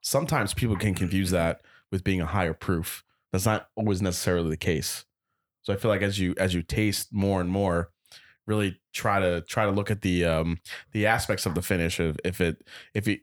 sometimes people can confuse that with being a higher proof that's not always necessarily the case, so I feel like as you as you taste more and more, really try to try to look at the um the aspects of the finish of if it if it,